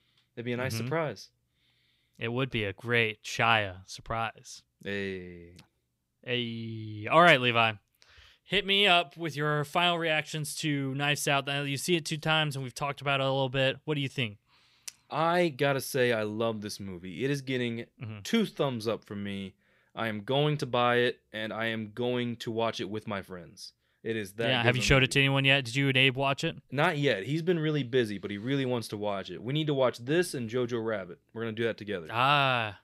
it'd be a nice mm-hmm. surprise. It would be a great Shia surprise. Hey. Hey. All right, Levi. Hit me up with your final reactions to Nice Out. There. You see it two times and we've talked about it a little bit. What do you think? I got to say, I love this movie. It is getting mm-hmm. two thumbs up from me. I am going to buy it and I am going to watch it with my friends. It is that. Yeah. Have you showed movie. it to anyone yet? Did you and Abe watch it? Not yet. He's been really busy, but he really wants to watch it. We need to watch this and Jojo Rabbit. We're gonna do that together. Ah.